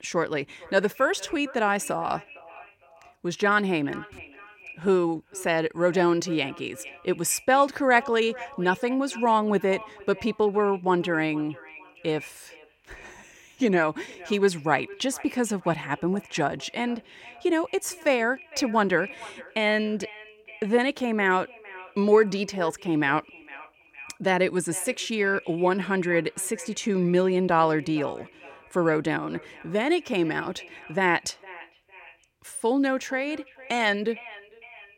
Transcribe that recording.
shortly. Now, the first tweet that I saw was John Heyman, who said Rodone to Yankees. It was spelled correctly. Nothing was wrong with it, but people were wondering if, you know, he was right just because of what happened with Judge. And, you know, it's fair to wonder. And then it came out. More details came out that it was a six year, $162 million deal for Rodone. Then it came out that full no trade, and